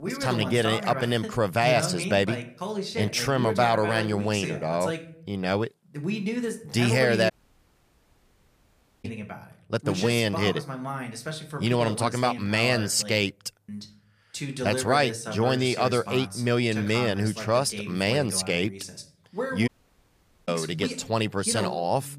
It's time to get up in them crevasses, baby, and trim about around your wiener, dog. You know it. Dehair that buddy. Let the wind hit it. You know what I'm talking about? Manscaped. That's right. Join the other 8 million men who trust Manscaped. Use Theo to get 20% off